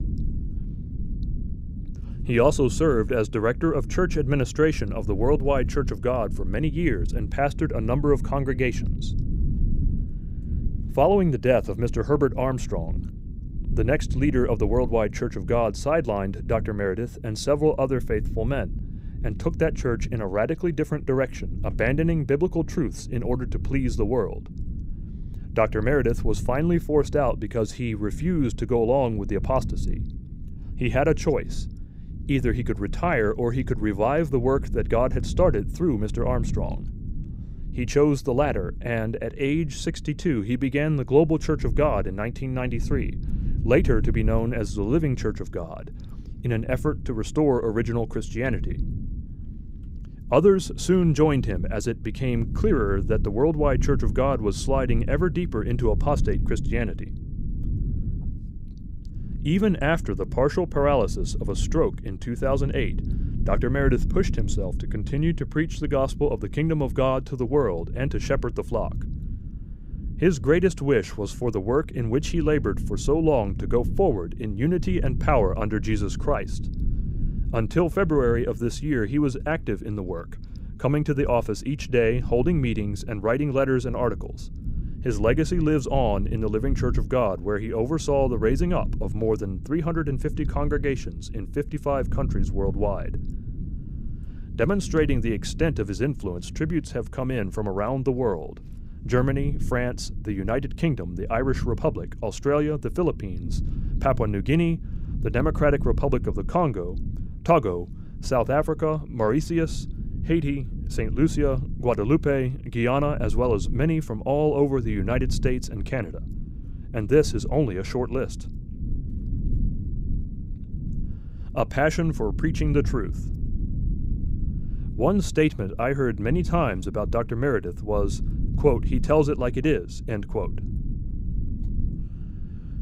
He also served as Director of Church Administration of the Worldwide Church of God for many years and pastored a number of congregations. Following the death of Mr. Herbert Armstrong, the next leader of the Worldwide Church of God sidelined Dr. Meredith and several other faithful men and took that church in a radically different direction, abandoning biblical truths in order to please the world. Dr. Meredith was finally forced out because he refused to go along with the apostasy. He had a choice. Either he could retire or he could revive the work that God had started through Mr. Armstrong. He chose the latter, and at age 62 he began the Global Church of God in 1993, later to be known as the Living Church of God, in an effort to restore original Christianity. Others soon joined him as it became clearer that the Worldwide Church of God was sliding ever deeper into apostate Christianity. Even after the partial paralysis of a stroke in 2008, Dr. Meredith pushed himself to continue to preach the gospel of the kingdom of God to the world and to shepherd the flock. His greatest wish was for the work in which he labored for so long to go forward in unity and power under Jesus Christ. Until February of this year, he was active in the work, coming to the office each day, holding meetings, and writing letters and articles. His legacy lives on in the Living Church of God, where he oversaw the raising up of more than 350 congregations in 55 countries worldwide. Demonstrating the extent of his influence, tributes have come in from around the world Germany, France, the United Kingdom, the Irish Republic, Australia, the Philippines, Papua New Guinea, the Democratic Republic of the Congo, Togo, South Africa, Mauritius. Haiti, St. Lucia, Guadalupe, Guiana, as well as many from all over the United States and Canada. and this is only a short list. A passion for preaching the truth one statement I heard many times about Dr. Meredith was quote "He tells it like it is end quote."